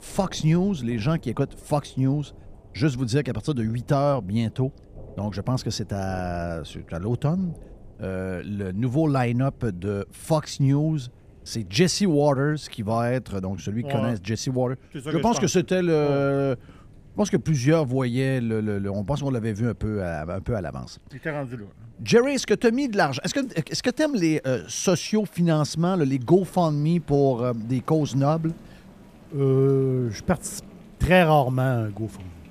Fox News. Les gens qui écoutent Fox News. Juste vous dire qu'à partir de 8 h bientôt, donc je pense que c'est à, c'est à l'automne, euh, le nouveau line-up de Fox News, c'est Jesse Waters qui va être, donc celui ouais. qui connaît Jesse Waters. Je pense, je pense que c'était le. Ouais. Je pense que plusieurs voyaient. Le, le, le... On pense qu'on l'avait vu un peu à, un peu à l'avance. C'était rendu Jerry, est-ce que tu as mis de l'argent Est-ce que tu est-ce que aimes les euh, sociaux financements, les GoFundMe pour euh, des causes nobles euh, Je participe très rarement à GoFundMe.